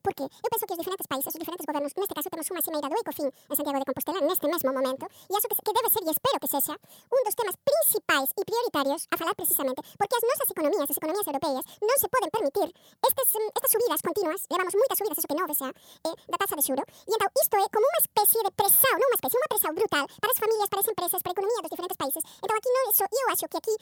Porque eu penso que os diferentes países, os diferentes gobernos, neste caso temos unha cimeira do Ecofin en Santiago de Compostela neste mesmo momento e acho que que debe ser e espero que sexa un dos temas principais e prioritarios a falar precisamente, porque as nosas economías, as economías europeas non se poden permitir estes, estas subidas continuas, levamos moitas subidas, eso que non o eh, da taxa de xuro, e então isto é como unha especie de presao, non unha especie, unha presao brutal para as familias, para as empresas, para a economía dos diferentes países. Entón, aquí non é io eu acho que aquí